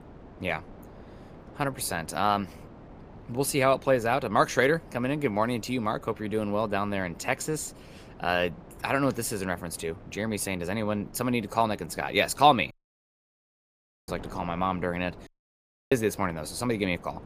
Yeah. 100%. Um we'll see how it plays out uh, mark schrader coming in good morning to you mark hope you're doing well down there in texas uh, i don't know what this is in reference to jeremy saying does anyone somebody need to call nick and scott yes call me always like to call my mom during it busy this morning though so somebody give me a call